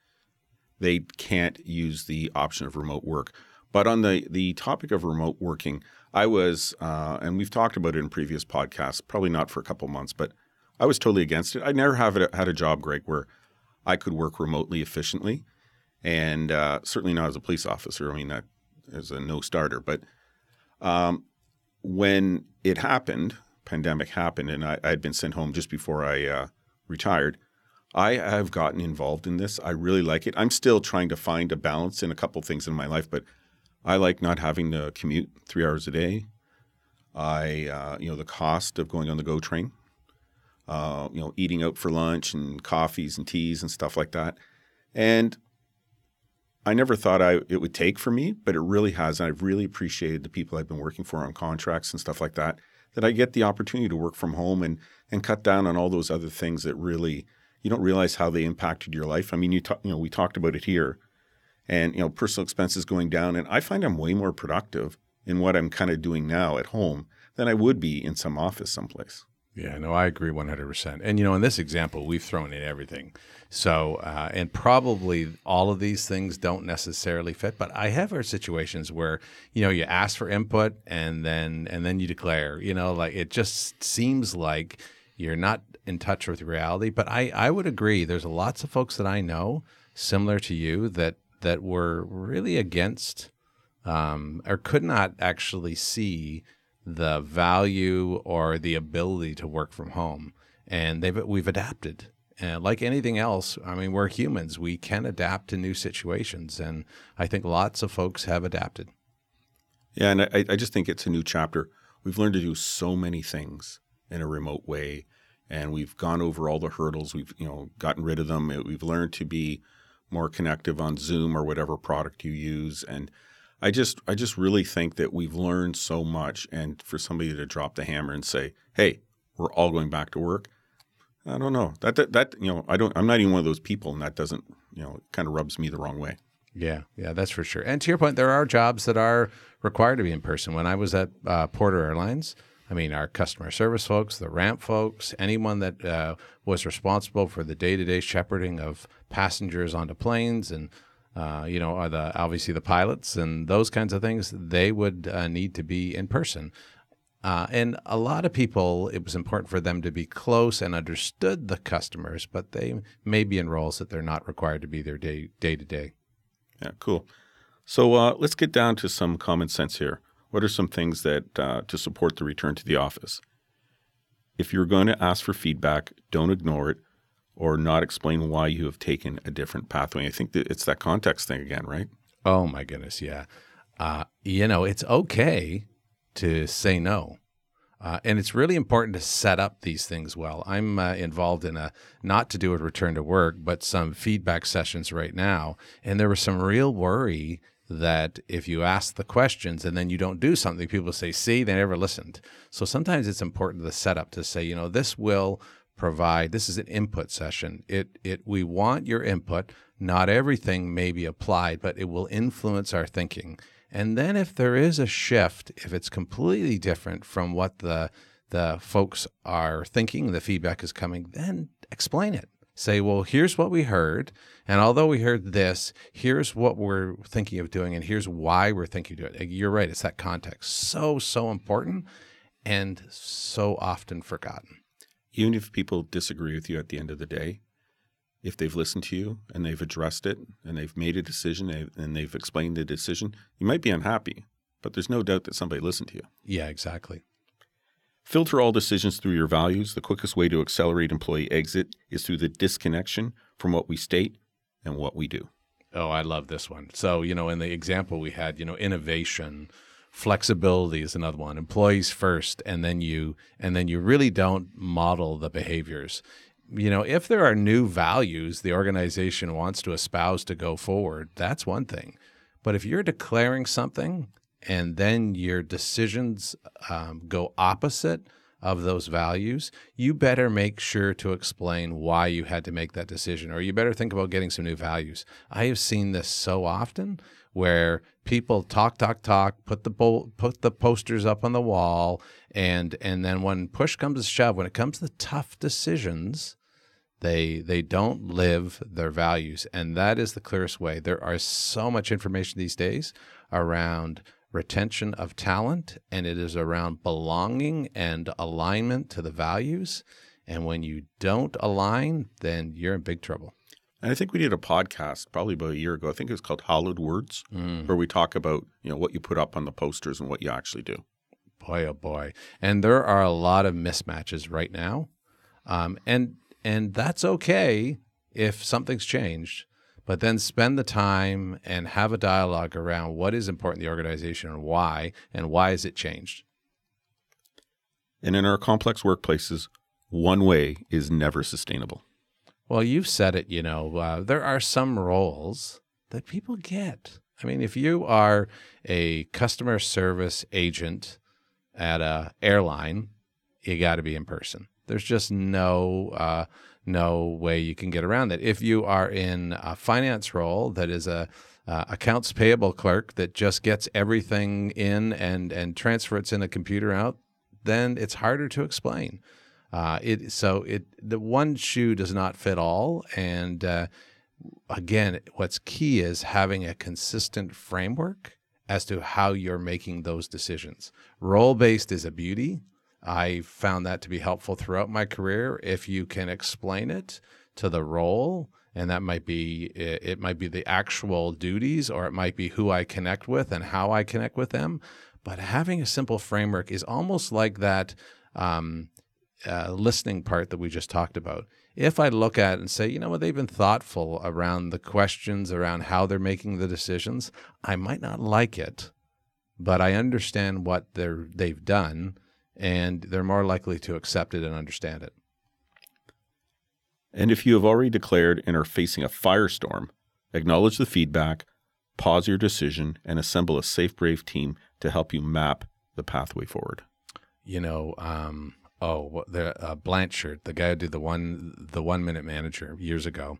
they can't use the option of remote work. But on the, the topic of remote working, I was uh, and we've talked about it in previous podcasts, probably not for a couple of months, but I was totally against it. I never have it, had a job, Greg, where I could work remotely efficiently, and uh, certainly not as a police officer. I mean that is a no starter, but. Um when it happened, pandemic happened, and I, I had been sent home just before I uh retired, I have gotten involved in this. I really like it. I'm still trying to find a balance in a couple of things in my life, but I like not having to commute three hours a day. I uh, you know, the cost of going on the go train, uh, you know, eating out for lunch and coffees and teas and stuff like that. And I never thought I, it would take for me, but it really has, and I've really appreciated the people I've been working for on contracts and stuff like that that I get the opportunity to work from home and, and cut down on all those other things that really you don't realize how they impacted your life. I mean you, talk, you know we talked about it here and you know personal expenses going down and I find I'm way more productive in what I'm kind of doing now at home than I would be in some office someplace yeah no i agree 100% and you know in this example we've thrown in everything so uh, and probably all of these things don't necessarily fit but i have heard situations where you know you ask for input and then and then you declare you know like it just seems like you're not in touch with reality but i i would agree there's lots of folks that i know similar to you that that were really against um, or could not actually see the value or the ability to work from home and they've we've adapted and like anything else i mean we're humans we can adapt to new situations and i think lots of folks have adapted yeah and I, I just think it's a new chapter we've learned to do so many things in a remote way and we've gone over all the hurdles we've you know gotten rid of them we've learned to be more connective on zoom or whatever product you use and I just, I just really think that we've learned so much, and for somebody to drop the hammer and say, "Hey, we're all going back to work," I don't know that that, that you know, I don't, I'm not even one of those people, and that doesn't, you know, kind of rubs me the wrong way. Yeah, yeah, that's for sure. And to your point, there are jobs that are required to be in person. When I was at uh, Porter Airlines, I mean, our customer service folks, the ramp folks, anyone that uh, was responsible for the day-to-day shepherding of passengers onto planes and uh, you know, are the obviously the pilots and those kinds of things. They would uh, need to be in person, uh, and a lot of people. It was important for them to be close and understood the customers, but they may be in roles that they're not required to be there day day to day. Yeah, cool. So uh, let's get down to some common sense here. What are some things that uh, to support the return to the office? If you're going to ask for feedback, don't ignore it. Or not explain why you have taken a different pathway. I think that it's that context thing again, right? Oh my goodness, yeah. Uh, you know, it's okay to say no. Uh, and it's really important to set up these things well. I'm uh, involved in a not to do a return to work, but some feedback sessions right now. And there was some real worry that if you ask the questions and then you don't do something, people say, see, they never listened. So sometimes it's important to set up to say, you know, this will. Provide this is an input session. It, it we want your input. Not everything may be applied, but it will influence our thinking. And then if there is a shift, if it's completely different from what the the folks are thinking, the feedback is coming. Then explain it. Say, well, here's what we heard. And although we heard this, here's what we're thinking of doing, and here's why we're thinking to it. You're right. It's that context so so important, and so often forgotten. Even if people disagree with you at the end of the day, if they've listened to you and they've addressed it and they've made a decision and they've explained the decision, you might be unhappy, but there's no doubt that somebody listened to you. Yeah, exactly. Filter all decisions through your values. The quickest way to accelerate employee exit is through the disconnection from what we state and what we do. Oh, I love this one. So, you know, in the example we had, you know, innovation flexibility is another one employees first and then you and then you really don't model the behaviors you know if there are new values the organization wants to espouse to go forward that's one thing but if you're declaring something and then your decisions um, go opposite of those values you better make sure to explain why you had to make that decision or you better think about getting some new values i have seen this so often where people talk talk talk put the, bol- put the posters up on the wall and, and then when push comes to shove when it comes to the tough decisions they, they don't live their values and that is the clearest way there are so much information these days around retention of talent and it is around belonging and alignment to the values and when you don't align then you're in big trouble and I think we did a podcast probably about a year ago. I think it was called "Hollowed Words," mm. where we talk about you know what you put up on the posters and what you actually do. Boy, oh boy! And there are a lot of mismatches right now, um, and and that's okay if something's changed. But then spend the time and have a dialogue around what is important in the organization and or why, and why is it changed? And in our complex workplaces, one way is never sustainable. Well, you've said it. You know, uh, there are some roles that people get. I mean, if you are a customer service agent at an airline, you got to be in person. There's just no uh, no way you can get around that. If you are in a finance role that is a uh, accounts payable clerk that just gets everything in and and transfers in a computer out, then it's harder to explain. Uh, it so it the one shoe does not fit all, and uh, again what 's key is having a consistent framework as to how you 're making those decisions role based is a beauty I found that to be helpful throughout my career if you can explain it to the role and that might be it might be the actual duties or it might be who I connect with and how I connect with them, but having a simple framework is almost like that um uh, listening part that we just talked about if i look at it and say you know what they've been thoughtful around the questions around how they're making the decisions i might not like it but i understand what they're they've done and they're more likely to accept it and understand it and if you have already declared and are facing a firestorm acknowledge the feedback pause your decision and assemble a safe brave team to help you map the pathway forward you know um Oh, the, uh, Blanchard, the guy who did the one, the one minute manager years ago,